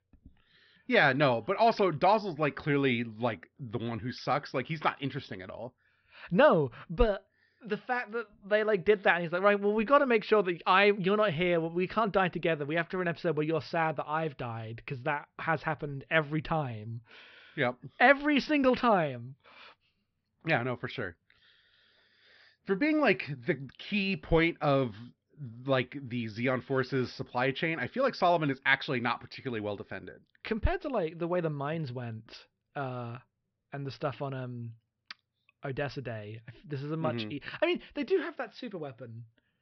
yeah no but also dozle's like clearly like the one who sucks like he's not interesting at all no but the fact that they like did that and he's like, Right, well we gotta make sure that I you're not here. We can't die together. We have to run an episode where you're sad that I've died, because that has happened every time. Yep. Every single time. Yeah, I know for sure. For being like the key point of like the Xeon Forces supply chain, I feel like Solomon is actually not particularly well defended. Compared to like the way the mines went, uh and the stuff on um odessa day this is a much mm-hmm. e- i mean they do have that super weapon